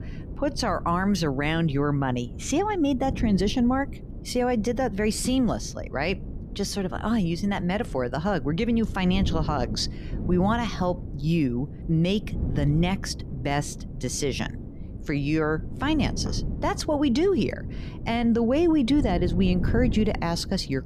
puts our arms around your money. See how I made that transition, Mark? See how I did that very seamlessly? Right? Just sort of, oh, using that metaphor, the hug. We're giving you financial hugs. We want to help you make the next best decision. For your finances. That's what we do here. And the way we do that is we encourage you to ask us your